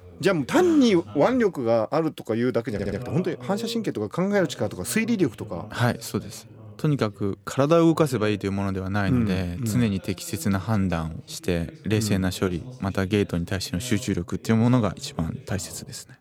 じゃあもう単に腕力があるとかいうだけじゃなくて本当に反射神経とか考える力とか推理力とかはいそうですとにかく体を動かせばいいというものではないので、うんうん、常に適切な判断をして冷静な処理、うん、またゲートに対しての集中力っていうものが一番大切ですね